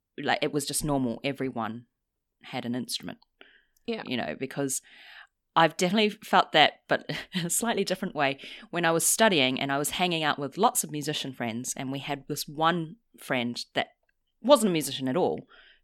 like it was just normal everyone had an instrument yeah you know because i've definitely felt that but a slightly different way when i was studying and i was hanging out with lots of musician friends and we had this one friend that wasn't a musician at all